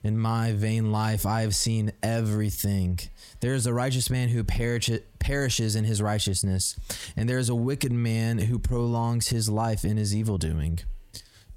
In my vain life, I have seen everything. There is a righteous man who periche- perishes in his righteousness, and there is a wicked man who prolongs his life in his evil doing.